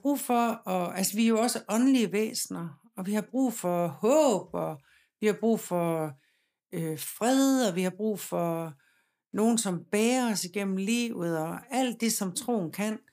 for, at, altså vi er jo også åndelige væsener, og vi har brug for håb, og vi har brug for øh, fred, og vi har brug for nogen, som bærer os igennem livet, og alt det, som troen kan.